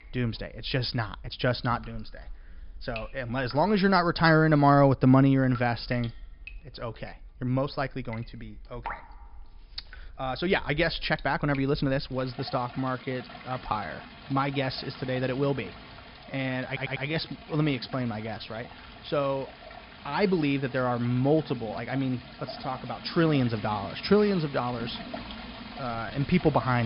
doomsday. It's just not It's just not doomsday. So as long as you're not retiring tomorrow with the money you're investing, it's okay. You're most likely going to be okay. Uh, so yeah i guess check back whenever you listen to this was the stock market up higher my guess is today that it will be and i guess well, let me explain my guess right so i believe that there are multiple like i mean let's talk about trillions of dollars trillions of dollars uh, and people